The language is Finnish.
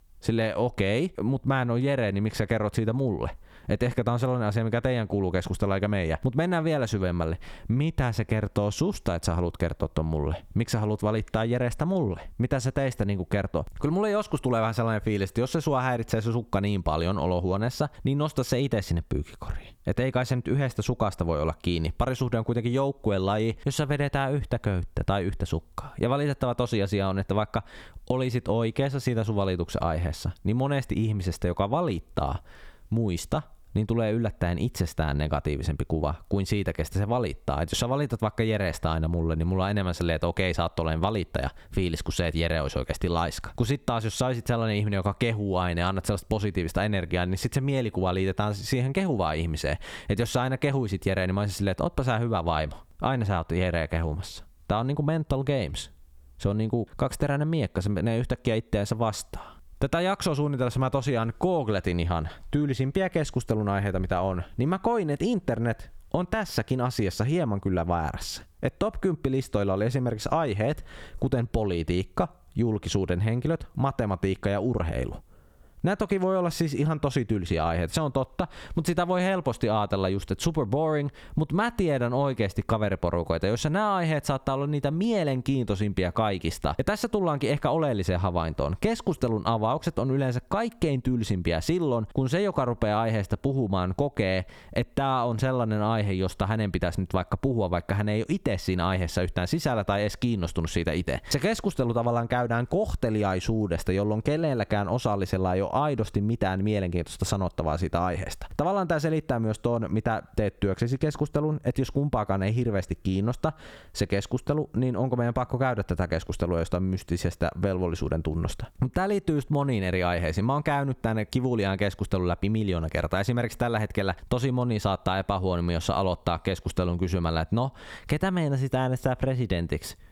sille okei, okay, mut mä en oo Jere, niin miksi sä kerrot siitä mulle? Että ehkä tää on sellainen asia, mikä teidän kuuluu keskustella eikä meidän. Mutta mennään vielä syvemmälle. Mitä se kertoo susta, että sä haluat kertoa ton mulle? Miksi sä haluat valittaa Jerestä mulle? Mitä se teistä niinku kertoo? Kyllä, mulle joskus tulee vähän sellainen fiilis, että jos se sua häiritsee se sukka niin paljon olohuoneessa, niin nosta se itse sinne pyykikoriin. Että ei kai se nyt yhdestä sukasta voi olla kiinni. Parisuhde on kuitenkin joukkueen laji, jossa vedetään yhtä köyttä tai yhtä sukkaa. Ja valitettava tosiasia on, että vaikka olisit oikeessa siitä sun valituksen aiheessa, niin monesti ihmisestä, joka valittaa muista, niin tulee yllättäen itsestään negatiivisempi kuva kuin siitä, kestä se valittaa. Et jos sä valitat vaikka Jereestä aina mulle, niin mulla on enemmän se, että okei, sä oot valittaja fiilis kuin se, että Jere olisi oikeasti laiska. Kun sit taas, jos saisit sellainen ihminen, joka kehuu aina ja annat sellaista positiivista energiaa, niin sitten se mielikuva liitetään siihen kehuvaan ihmiseen. Että jos sä aina kehuisit Jereen, niin mä olisin silleen, että ootpa sä hyvä vaimo. Aina sä oot Jereä kehumassa. Tämä on niinku mental games. Se on niinku kuin kaksiteräinen miekka, se menee yhtäkkiä itteensä vastaan. Tätä jaksoa suunnitelmassa mä tosiaan googletin ihan tyylisimpiä keskustelun aiheita, mitä on. Niin mä koin, että internet on tässäkin asiassa hieman kyllä väärässä. Et top 10 listoilla oli esimerkiksi aiheet, kuten politiikka, julkisuuden henkilöt, matematiikka ja urheilu. Nämä toki voi olla siis ihan tosi tylsiä aiheita, se on totta, mutta sitä voi helposti ajatella just, että super boring, mutta mä tiedän oikeasti kaveriporukoita, joissa nämä aiheet saattaa olla niitä mielenkiintoisimpia kaikista. Ja tässä tullaankin ehkä oleelliseen havaintoon. Keskustelun avaukset on yleensä kaikkein tylsimpiä silloin, kun se, joka rupeaa aiheesta puhumaan, kokee, että tämä on sellainen aihe, josta hänen pitäisi nyt vaikka puhua, vaikka hän ei ole itse siinä aiheessa yhtään sisällä tai edes kiinnostunut siitä itse. Se keskustelu tavallaan käydään kohteliaisuudesta, jolloin kenelläkään osallisella ei ole aidosti mitään mielenkiintoista sanottavaa siitä aiheesta. Tavallaan tämä selittää myös tuon, mitä teet työksesi keskustelun, että jos kumpaakaan ei hirveästi kiinnosta, se keskustelu, niin onko meidän pakko käydä tätä keskustelua jostain mystisestä velvollisuuden tunnosta. Mutta tämä liittyy just moniin eri aiheisiin. Mä oon käynyt tänne kivuliaan keskustelun läpi miljoona kertaa. Esimerkiksi tällä hetkellä tosi moni saattaa epähuonimmin, jossa aloittaa keskustelun kysymällä, että no, ketä meidän sitä äänestää presidentiksi?